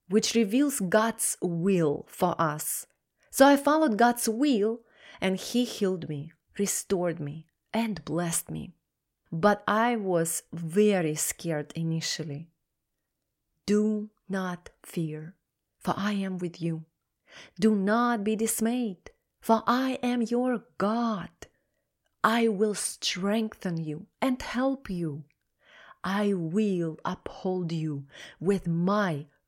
which reveals God's will for us. So I followed God's will and he healed me, restored me, and blessed me. but i was very scared initially. "do not fear, for i am with you. do not be dismayed, for i am your god. i will strengthen you and help you. i will uphold you with my